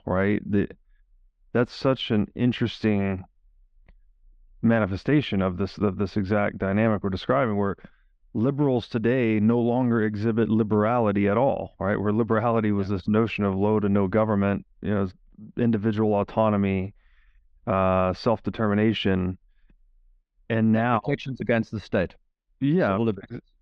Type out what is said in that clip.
right, the, that's such an interesting manifestation of this of this exact dynamic we're describing where liberals today no longer exhibit liberality at all. right, where liberality was yep. this notion of low to no government, you know, individual autonomy, uh, self-determination. and now actions against the state. Yeah, so